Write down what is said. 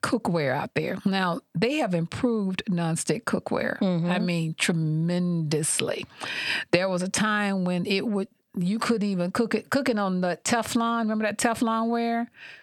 cookware out there now. They have improved nonstick cookware. Mm-hmm. I mean, tremendously. There was a time when it would you couldn't even cook it cooking on the Teflon. Remember that Teflon Teflonware,